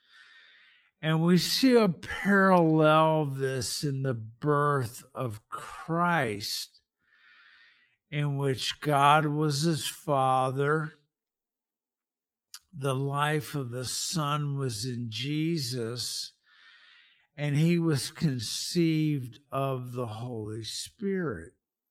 And we see a parallel of this in the birth of Christ, in which God was his Father, the life of the Son was in Jesus, and he was conceived of the Holy Spirit.